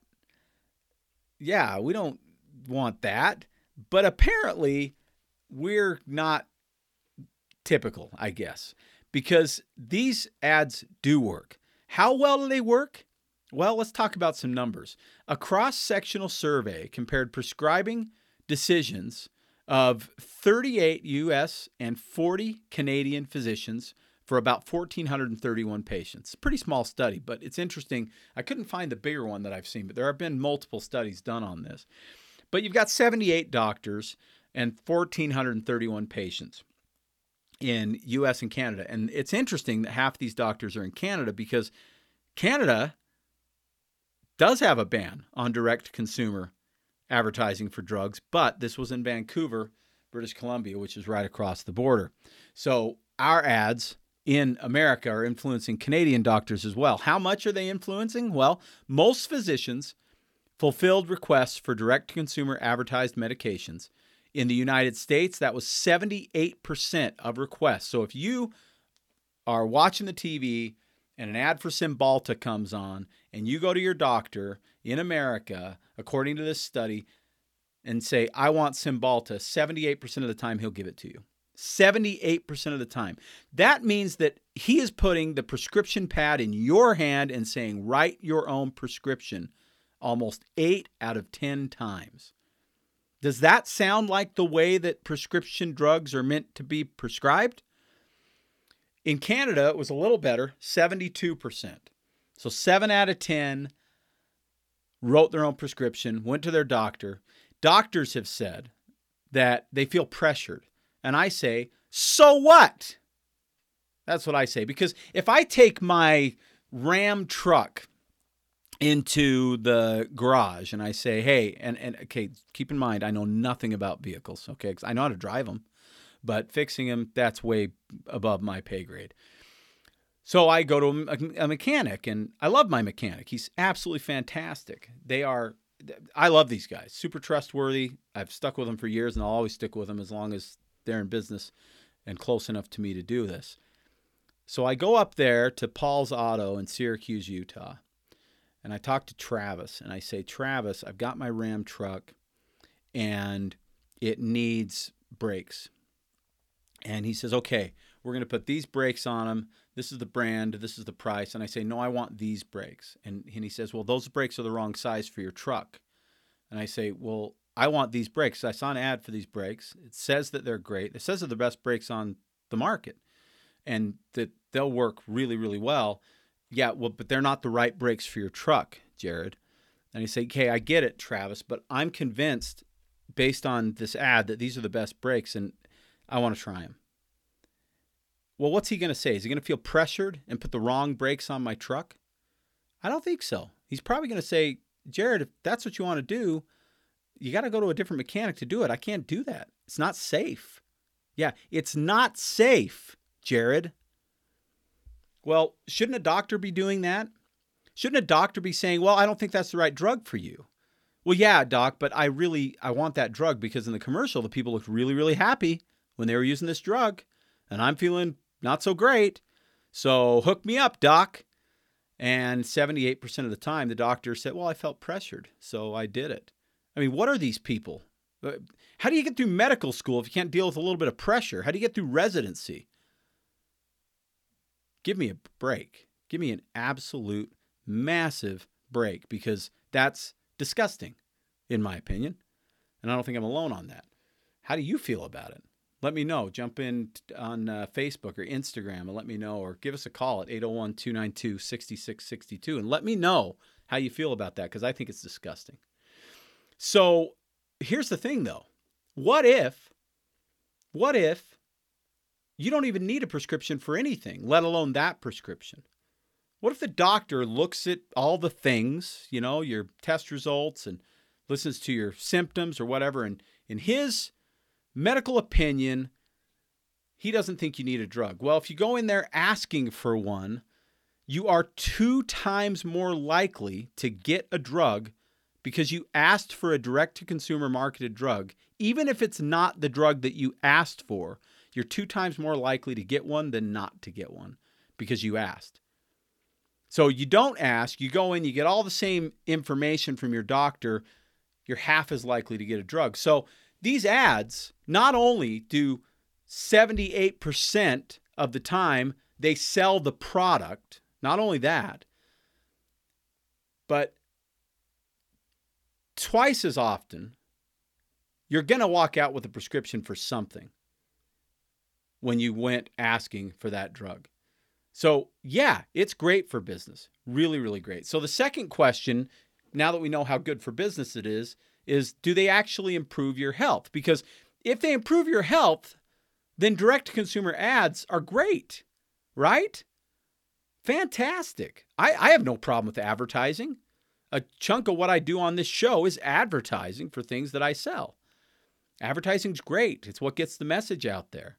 Yeah, we don't want that. But apparently, we're not typical, I guess, because these ads do work. How well do they work? Well, let's talk about some numbers. A cross sectional survey compared prescribing decisions of 38 US and 40 Canadian physicians for about 1,431 patients. Pretty small study, but it's interesting. I couldn't find the bigger one that I've seen, but there have been multiple studies done on this but you've got 78 doctors and 1431 patients in US and Canada and it's interesting that half these doctors are in Canada because Canada does have a ban on direct consumer advertising for drugs but this was in Vancouver British Columbia which is right across the border so our ads in America are influencing Canadian doctors as well how much are they influencing well most physicians Fulfilled requests for direct to consumer advertised medications. In the United States, that was 78% of requests. So if you are watching the TV and an ad for Cymbalta comes on and you go to your doctor in America, according to this study, and say, I want Cymbalta, 78% of the time he'll give it to you. 78% of the time. That means that he is putting the prescription pad in your hand and saying, write your own prescription. Almost eight out of 10 times. Does that sound like the way that prescription drugs are meant to be prescribed? In Canada, it was a little better 72%. So, seven out of 10 wrote their own prescription, went to their doctor. Doctors have said that they feel pressured. And I say, So what? That's what I say. Because if I take my Ram truck, into the garage, and I say, Hey, and, and okay, keep in mind, I know nothing about vehicles, okay, because I know how to drive them, but fixing them, that's way above my pay grade. So I go to a, a mechanic, and I love my mechanic. He's absolutely fantastic. They are, I love these guys, super trustworthy. I've stuck with them for years, and I'll always stick with them as long as they're in business and close enough to me to do this. So I go up there to Paul's Auto in Syracuse, Utah. And I talk to Travis and I say, Travis, I've got my Ram truck and it needs brakes. And he says, Okay, we're going to put these brakes on them. This is the brand, this is the price. And I say, No, I want these brakes. And he says, Well, those brakes are the wrong size for your truck. And I say, Well, I want these brakes. I saw an ad for these brakes. It says that they're great, it says they're the best brakes on the market and that they'll work really, really well. Yeah, well, but they're not the right brakes for your truck, Jared. And you say, okay, I get it, Travis, but I'm convinced based on this ad that these are the best brakes and I want to try them. Well, what's he going to say? Is he going to feel pressured and put the wrong brakes on my truck? I don't think so. He's probably going to say, Jared, if that's what you want to do, you got to go to a different mechanic to do it. I can't do that. It's not safe. Yeah, it's not safe, Jared. Well, shouldn't a doctor be doing that? Shouldn't a doctor be saying, "Well, I don't think that's the right drug for you." "Well, yeah, doc, but I really I want that drug because in the commercial the people looked really, really happy when they were using this drug, and I'm feeling not so great. So, hook me up, doc." And 78% of the time the doctor said, "Well, I felt pressured, so I did it." I mean, what are these people? How do you get through medical school if you can't deal with a little bit of pressure? How do you get through residency? Give me a break. Give me an absolute massive break because that's disgusting, in my opinion. And I don't think I'm alone on that. How do you feel about it? Let me know. Jump in on uh, Facebook or Instagram and let me know, or give us a call at 801 292 6662 and let me know how you feel about that because I think it's disgusting. So here's the thing though what if, what if, you don't even need a prescription for anything, let alone that prescription. What if the doctor looks at all the things, you know, your test results and listens to your symptoms or whatever, and in his medical opinion, he doesn't think you need a drug? Well, if you go in there asking for one, you are two times more likely to get a drug because you asked for a direct to consumer marketed drug, even if it's not the drug that you asked for. You're two times more likely to get one than not to get one because you asked. So you don't ask, you go in, you get all the same information from your doctor, you're half as likely to get a drug. So these ads not only do 78% of the time they sell the product, not only that, but twice as often you're gonna walk out with a prescription for something when you went asking for that drug. so, yeah, it's great for business. really, really great. so the second question, now that we know how good for business it is, is do they actually improve your health? because if they improve your health, then direct-to-consumer ads are great, right? fantastic. i, I have no problem with advertising. a chunk of what i do on this show is advertising for things that i sell. advertising's great. it's what gets the message out there.